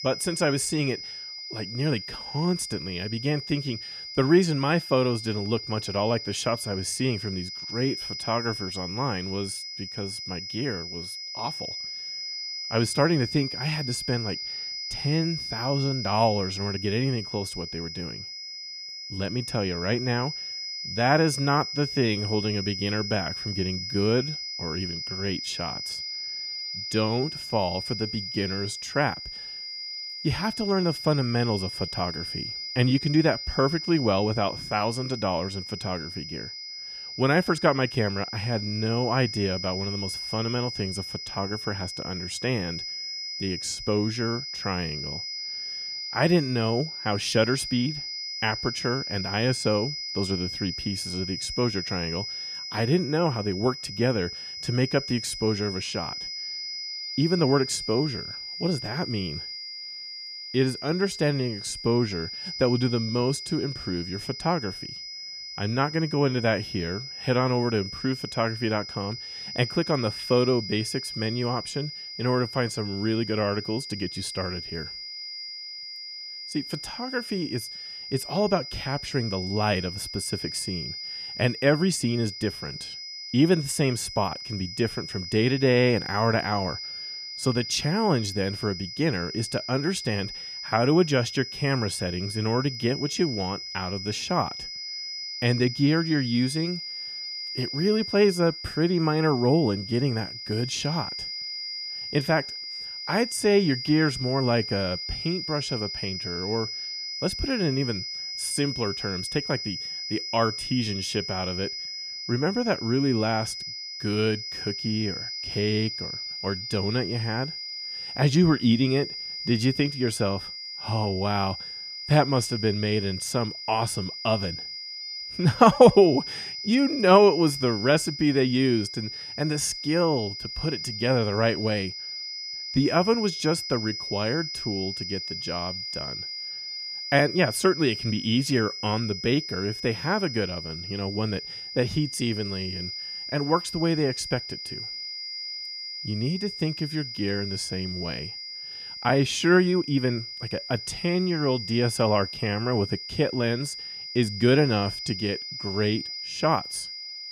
But since I was seeing it. Like nearly constantly, I began thinking the reason my photos didn't look much at all like the shots I was seeing from these great photographers online was because my gear was awful. I was starting to think I had to spend like $10,000 in order to get anything close to what they were doing. Let me tell you right now, that is not the thing holding a beginner back from getting good or even great shots. Don't fall for the beginner's trap. You have to learn the fundamentals of photography, and you can do that perfectly well without thousands of dollars in photography gear. When I first got my camera, I had no idea about one of the most fundamental things a photographer has to understand the exposure triangle. I didn't know how shutter speed, aperture, and ISO those are the three pieces of the exposure triangle I didn't know how they work together to make up the exposure of a shot. Even the word exposure what does that mean? it is understanding exposure that will do the most to improve your photography i'm not going to go into that here head on over to improvephotography.com and click on the photo basics menu option in order to find some really good articles to get you started here see photography is it's all about capturing the light of a specific scene and every scene is different even the same spot can be different from day to day and hour to hour so, the challenge then for a beginner is to understand how to adjust your camera settings in order to get what you want out of the shot. And the gear you're using, it really plays a pretty minor role in getting that good shot. In fact, I'd say your gear's more like a paintbrush of a painter, or let's put it in even simpler terms take like the, the artesian ship out of it. Remember that really last good cookie or cake or or donut you had, as you were eating it, did you think to yourself, "Oh wow, that must have been made in some awesome oven"? No, you know it was the recipe they used and and the skill to put it together the right way. The oven was just the required tool to get the job done. And yeah, certainly it can be easier on the baker if they have a good oven, you know, one that that heats evenly and and works the way they expect it to. You need to think of your gear in the same way. I assure you, even like a 10 year old DSLR camera with a kit lens is good enough to get great shots.